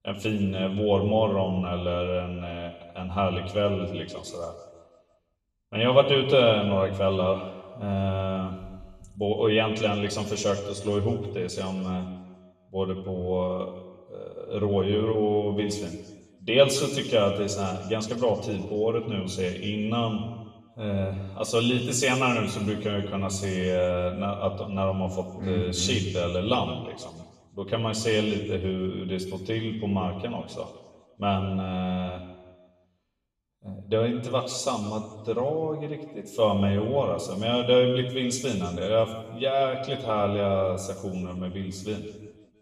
en fin vårmorgon eller en, en härlig kväll. Liksom, sådär. Men jag har varit ute några kvällar. Eh... Och egentligen liksom försökt att slå ihop det, både på rådjur och vildsvin. Dels så tycker jag att det är så här ganska bra tid på året nu att se innan. Alltså lite senare nu så brukar jag kunna se när, att, när de har fått mm-hmm. kid eller lamm. Liksom. Då kan man se lite hur det står till på marken också. Men... Det har inte varit samma drag riktigt för mig i år alltså. Men det har ju blivit vildsvin än Jag har haft jäkligt härliga sessioner med vildsvin.